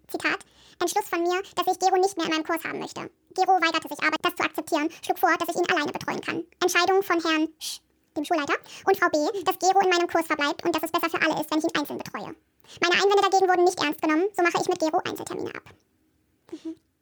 Zitat, Entschluss von mir, dass ich Gero nicht mehr in meinem Kurs haben möchte. Gero weigerte sich aber, das zu akzeptieren, schlug vor, dass ich ihn alleine betreuen kann. Entscheidung von Herrn Sch, dem Schulleiter, und Frau B, dass Gero in meinem Kurs verbleibt und dass es besser für alle ist, wenn ich ihn einzeln betreue. Meine Einwände dagegen wurden nicht ernst genommen, so mache ich mit Gero Einzeltermine ab.